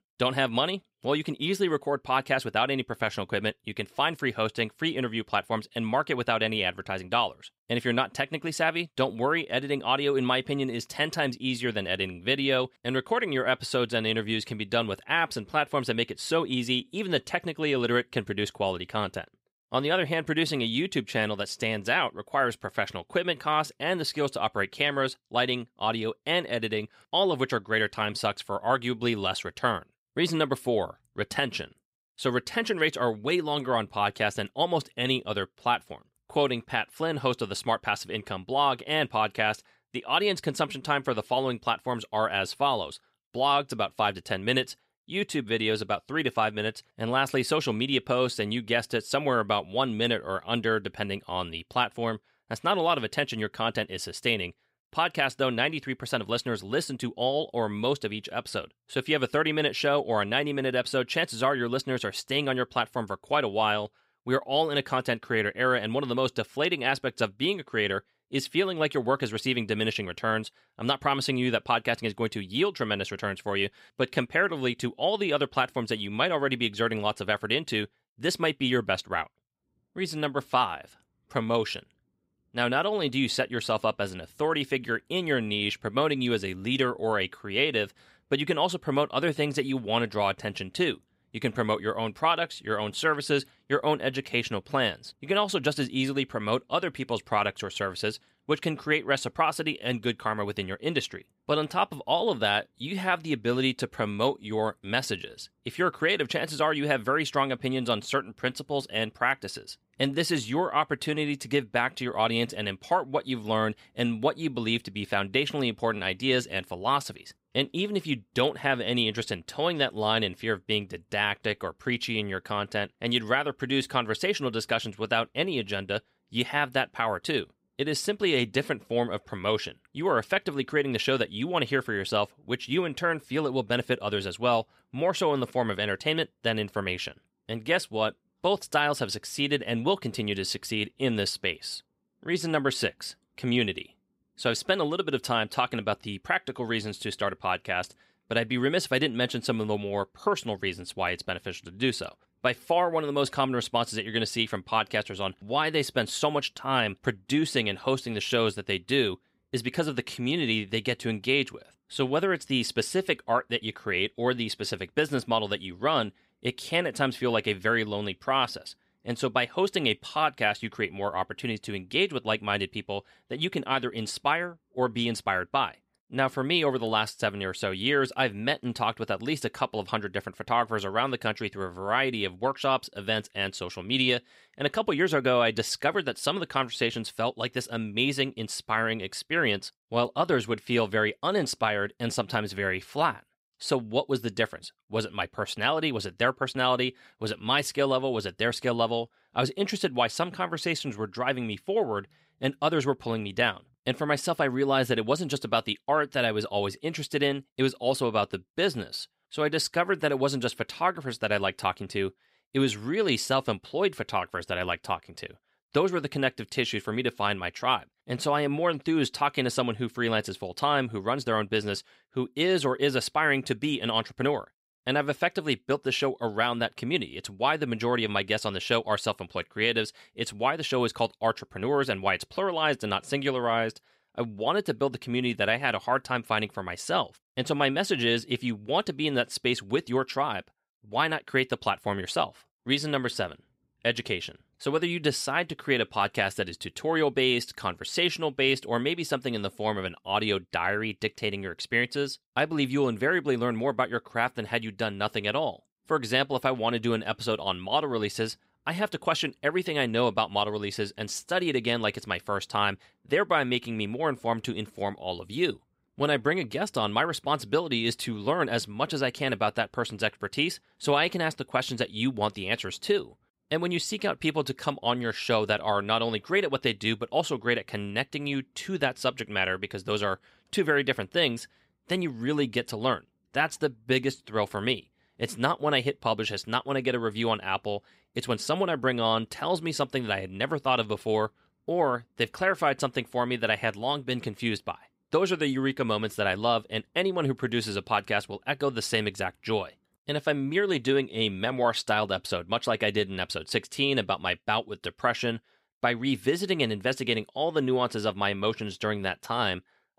Don't have money? Well, you can easily record podcasts without any professional equipment. You can find free hosting, free interview platforms, and market without any advertising dollars. And if you're not technically savvy, don't worry. Editing audio, in my opinion, is 10 times easier than editing video. And recording your episodes and interviews can be done with apps and platforms that make it so easy, even the technically illiterate can produce quality content. On the other hand, producing a YouTube channel that stands out requires professional equipment costs and the skills to operate cameras, lighting, audio, and editing, all of which are greater time sucks for arguably less return. Reason number four, retention. So, retention rates are way longer on podcasts than almost any other platform. Quoting Pat Flynn, host of the Smart Passive Income blog and podcast, the audience consumption time for the following platforms are as follows blogs, about five to 10 minutes, YouTube videos, about three to five minutes, and lastly, social media posts, and you guessed it, somewhere about one minute or under, depending on the platform. That's not a lot of attention your content is sustaining. Podcast though 93% of listeners listen to all or most of each episode. So if you have a 30-minute show or a 90-minute episode, chances are your listeners are staying on your platform for quite a while. We're all in a content creator era and one of the most deflating aspects of being a creator is feeling like your work is receiving diminishing returns. I'm not promising you that podcasting is going to yield tremendous returns for you, but comparatively to all the other platforms that you might already be exerting lots of effort into, this might be your best route. Reason number 5, promotion. Now not only do you set yourself up as an authority figure in your niche promoting you as a leader or a creative but you can also promote other things that you want to draw attention to. You can promote your own products, your own services, your own educational plans. You can also just as easily promote other people's products or services which can create reciprocity and good karma within your industry. But on top of all of that, you have the ability to promote your messages. If you're a creative chances are you have very strong opinions on certain principles and practices. And this is your opportunity to give back to your audience and impart what you've learned and what you believe to be foundationally important ideas and philosophies. And even if you don't have any interest in towing that line in fear of being didactic or preachy in your content, and you'd rather produce conversational discussions without any agenda, you have that power too. It is simply a different form of promotion. You are effectively creating the show that you want to hear for yourself, which you in turn feel it will benefit others as well, more so in the form of entertainment than information. And guess what? Both styles have succeeded and will continue to succeed in this space. Reason number six community. So, I've spent a little bit of time talking about the practical reasons to start a podcast, but I'd be remiss if I didn't mention some of the more personal reasons why it's beneficial to do so. By far, one of the most common responses that you're going to see from podcasters on why they spend so much time producing and hosting the shows that they do. Is because of the community they get to engage with. So, whether it's the specific art that you create or the specific business model that you run, it can at times feel like a very lonely process. And so, by hosting a podcast, you create more opportunities to engage with like minded people that you can either inspire or be inspired by now for me over the last 7 or so years i've met and talked with at least a couple of hundred different photographers around the country through a variety of workshops events and social media and a couple of years ago i discovered that some of the conversations felt like this amazing inspiring experience while others would feel very uninspired and sometimes very flat so what was the difference? Was it my personality? Was it their personality? Was it my skill level? Was it their skill level? I was interested why some conversations were driving me forward and others were pulling me down. And for myself, I realized that it wasn't just about the art that I was always interested in, it was also about the business. So I discovered that it wasn't just photographers that I liked talking to, it was really self-employed photographers that I liked talking to. Those were the connective tissues for me to find my tribe. And so I am more enthused talking to someone who freelances full time, who runs their own business, who is or is aspiring to be an entrepreneur. And I've effectively built the show around that community. It's why the majority of my guests on the show are self-employed creatives. It's why the show is called entrepreneurs and why it's pluralized and not singularized. I wanted to build the community that I had a hard time finding for myself. And so my message is if you want to be in that space with your tribe, why not create the platform yourself? Reason number seven education. So, whether you decide to create a podcast that is tutorial based, conversational based, or maybe something in the form of an audio diary dictating your experiences, I believe you will invariably learn more about your craft than had you done nothing at all. For example, if I want to do an episode on model releases, I have to question everything I know about model releases and study it again like it's my first time, thereby making me more informed to inform all of you. When I bring a guest on, my responsibility is to learn as much as I can about that person's expertise so I can ask the questions that you want the answers to. And when you seek out people to come on your show that are not only great at what they do, but also great at connecting you to that subject matter, because those are two very different things, then you really get to learn. That's the biggest thrill for me. It's not when I hit publish, it's not when I get a review on Apple. It's when someone I bring on tells me something that I had never thought of before, or they've clarified something for me that I had long been confused by. Those are the eureka moments that I love, and anyone who produces a podcast will echo the same exact joy. And if I'm merely doing a memoir styled episode, much like I did in episode 16 about my bout with depression, by revisiting and investigating all the nuances of my emotions during that time,